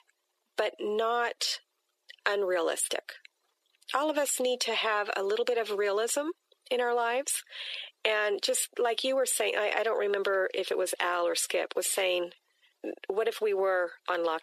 but not unrealistic. All of us need to have a little bit of realism in our lives. And just like you were saying, I, I don't remember if it was Al or Skip was saying, "What if we were on